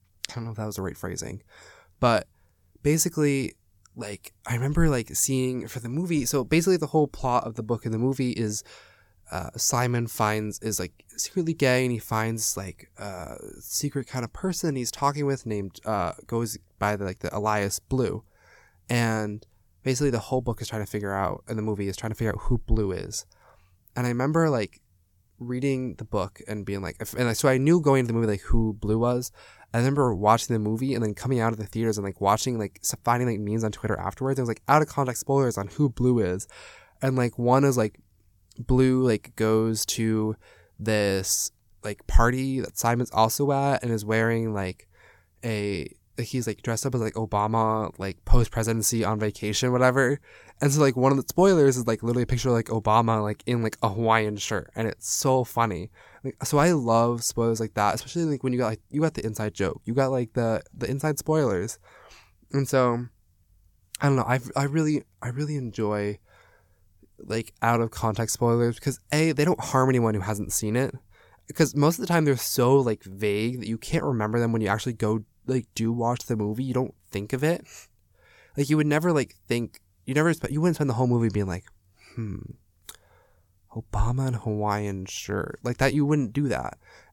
i don't know if that was the right phrasing but basically like I remember, like seeing for the movie. So basically, the whole plot of the book in the movie is uh, Simon finds is like secretly gay, and he finds like a secret kind of person he's talking with named uh, goes by the, like the Elias Blue, and basically the whole book is trying to figure out, and the movie is trying to figure out who Blue is. And I remember like reading the book and being like, if, and I, so I knew going to the movie like who Blue was. I remember watching the movie and then coming out of the theaters and like watching like finding like memes on Twitter afterwards. It was like out of context spoilers on who Blue is. And like one is like Blue like goes to this like party that Simon's also at and is wearing like a, he's like dressed up as like Obama like post presidency on vacation, whatever. And so like one of the spoilers is like literally a picture of like Obama like in like a Hawaiian shirt. And it's so funny so, I love spoilers like that, especially like when you got like you got the inside joke, you got like the, the inside spoilers, and so I don't know. I I really I really enjoy like out of context spoilers because a they don't harm anyone who hasn't seen it because most of the time they're so like vague that you can't remember them when you actually go like do watch the movie you don't think of it like you would never like think you never you wouldn't spend the whole movie being like hmm. Obama and Hawaiian shirt like that you wouldn't do that